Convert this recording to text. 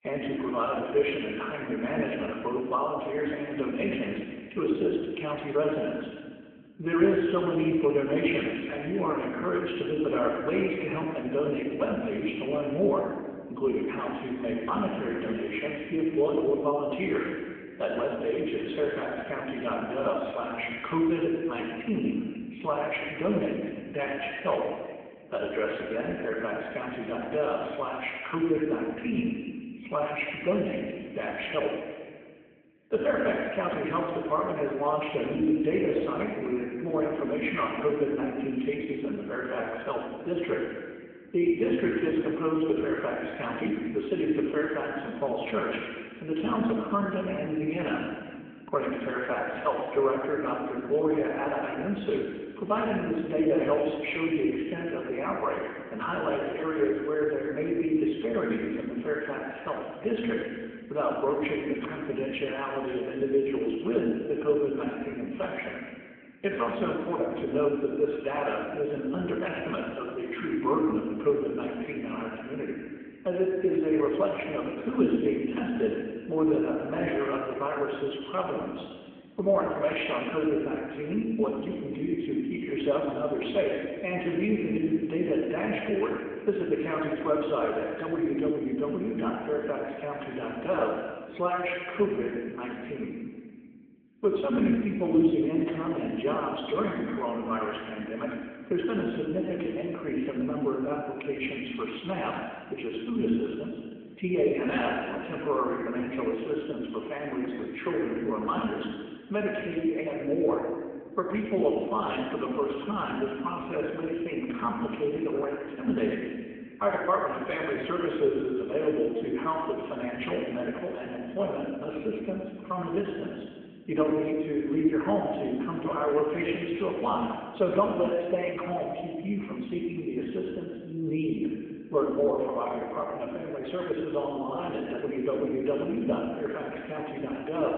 and to provide efficient and timely management of both volunteers and donations to assist county residents there is still a need for donations and you are encouraged to visit our ways to help and donate webpage to learn more including how to make monetary donations give blood or volunteer that webpage is fairfaxcounty.gov covid-19 slash donate dash help that address again fairfaxcounty.gov slash covid-19 slash donate help the Fairfax County Health Department has launched a new data site with more information on COVID 19 cases in the Fairfax Health District. The district is composed of Fairfax County, the cities of Fairfax and Falls Church, and the towns of Herndon and Vienna. According to Fairfax Health Director Dr. Gloria Ayensu, providing this data helps show the extent of the outbreak and highlights areas where there may be disparities in the Fairfax Health District. Without broaching the confidentiality of individuals with the COVID 19 infection. It's also important to note that this data is an underestimate of the true burden of the COVID 19 on our community, as it is a reflection of who is being tested more than a measure of the virus's prevalence. For more information on COVID 19, what you can do to keep yourself and others safe, and to view the new data dashboard visit the county's website at www.fairfaxcounty.gov/covid-19 with so many people losing income and jobs during the coronavirus pandemic there's been a significant increase in the number of applications for snap which is food assistance tanf or temporary financial assistance for families with children who are minors medicaid and more for people applying for the first time, this process may seem complicated or intimidating. Our Department of Family Services is available to help with financial, medical, and employment assistance from a distance. You don't need to leave your home to come to our locations to apply. So don't let staying home keep you from seeking the assistance you need. Learn more from our Department of Family Services online at